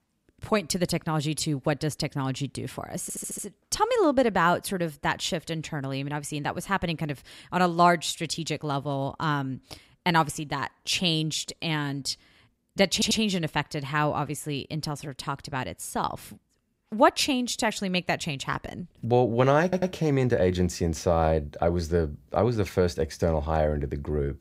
point to the technology to what does technology do for us tell me a little bit about sort of that shift internally i mean obviously and that was happening kind of on a large strategic level um, and obviously that changed and that changed and affected how obviously intel sort of talked about itself what changed to actually make that change happen well when i came into agency inside i was the i was the first external hire into the group